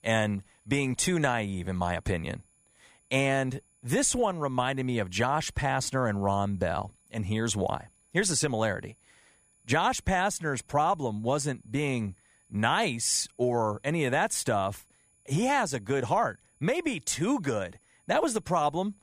and being too naive, in my opinion. And this one reminded me of Josh Pasner and Ron Bell, and here's why. Here's the similarity: Josh Pastner's problem wasn't being nice or any of that stuff. He has a good heart, maybe too good. That was the problem